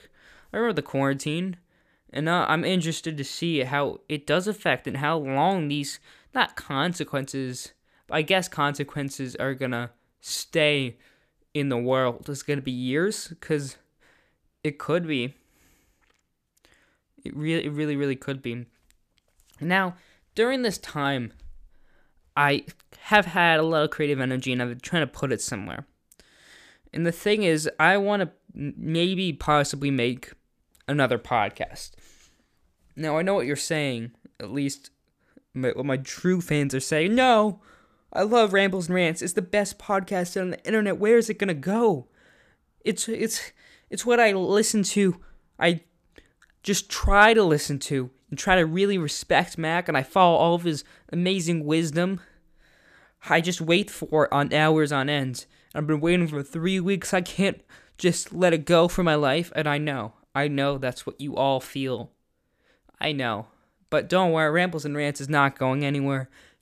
I remember the quarantine." And I'm interested to see how it does affect and how long these, not consequences, but I guess consequences are going to stay in the world. It's going to be years because it could be. It really, it really, really could be. Now, during this time, I have had a lot of creative energy and I've been trying to put it somewhere. And the thing is, I want to maybe possibly make another podcast now I know what you're saying at least what my true fans are saying no I love rambles and rants it's the best podcast on the internet where is it gonna go it's it's it's what I listen to I just try to listen to and try to really respect Mac and I follow all of his amazing wisdom I just wait for it on hours on end I've been waiting for three weeks I can't just let it go for my life and I know. I know that's what you all feel. I know, but don't worry. Rambles and Rants is not going anywhere.